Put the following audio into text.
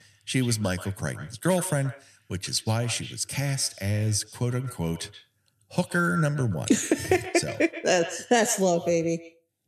she was Michael Crichton's girlfriend, which is why she was cast as, quote unquote, Hooker number one. So that, that's love, baby.